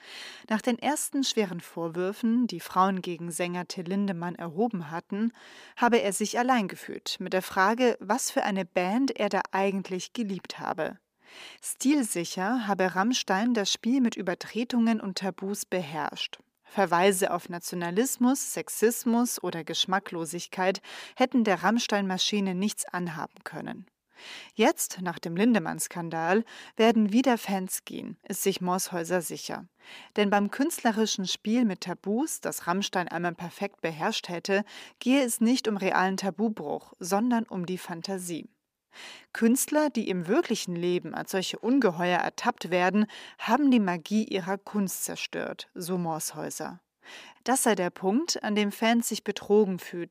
Nach den ersten schweren Vorwürfen, die Frauen gegen Sänger Tillindemann erhoben hatten, habe er sich allein gefühlt mit der Frage, was für eine Band er da eigentlich geliebt habe. Stilsicher habe Rammstein das Spiel mit Übertretungen und Tabus beherrscht. Verweise auf Nationalismus, Sexismus oder Geschmacklosigkeit hätten der Rammstein-Maschine nichts anhaben können. Jetzt, nach dem Lindemann-Skandal, werden wieder Fans gehen, ist sich Morshäuser sicher. Denn beim künstlerischen Spiel mit Tabus, das Rammstein einmal perfekt beherrscht hätte, gehe es nicht um realen Tabubruch, sondern um die Fantasie. Künstler, die im wirklichen Leben als solche Ungeheuer ertappt werden, haben die Magie ihrer Kunst zerstört, so Morshäuser. Das sei der Punkt, an dem Fans sich betrogen